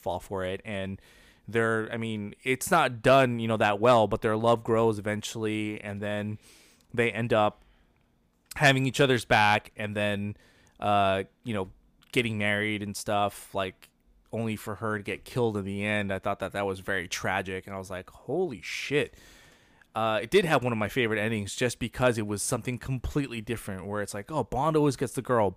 fall for it. And they're, I mean, it's not done, you know, that well, but their love grows eventually, and then they end up having each other's back and then, uh, you know, getting married and stuff, like only for her to get killed in the end. I thought that that was very tragic, and I was like, holy shit. Uh, it did have one of my favorite endings just because it was something completely different. Where it's like, oh, Bond always gets the girl,